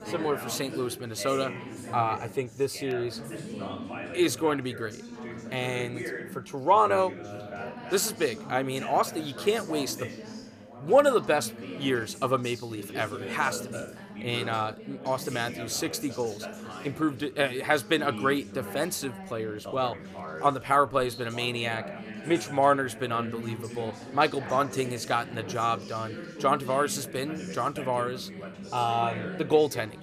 similar for st louis minnesota uh, i think this series is going to be great and for toronto this is big i mean austin you can't waste the one of the best years of a maple leaf ever it has to be in uh, austin matthews 60 goals improved uh, has been a great defensive player as well on the power play has been a maniac Mitch Marner's been unbelievable. Michael Bunting has gotten the job done. John Tavares has been John Tavares. Um, the goaltending.